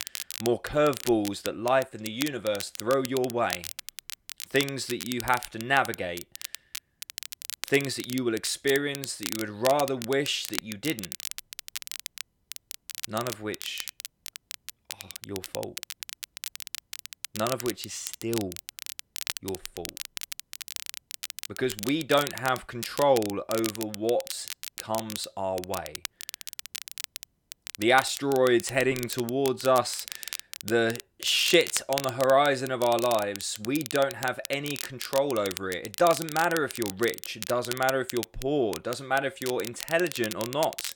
more curveballs that life and the universe throw your way. things that you have to navigate, things that you will experience that you would rather wish that you didn't. none of which are oh, your fault. none of which is still, Your fault. Because we don't have control over what comes our way. The asteroids heading towards us, the shit on the horizon of our lives, we don't have any control over it. It doesn't matter if you're rich, it doesn't matter if you're poor, it doesn't matter if you're intelligent or not,